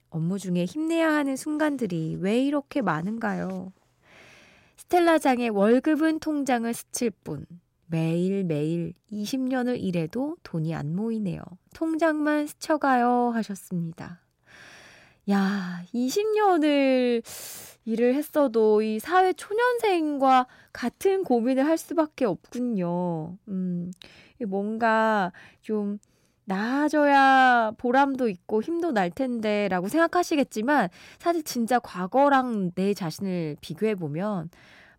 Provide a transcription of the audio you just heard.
업무 중에 힘내야 하는 순간들이 왜 이렇게 많은가요? 스텔라 장의 월급은 통장을 스칠 뿐 매일 매일 20년을 일해도 돈이 안 모이네요. 통장만 스쳐가요 하셨습니다. 야 20년을 일을 했어도 이 사회 초년생과 같은 고민을 할 수밖에 없군요. 음 뭔가 좀 나아져야 보람도 있고 힘도 날 텐데 라고 생각하시겠지만 사실 진짜 과거랑 내 자신을 비교해보면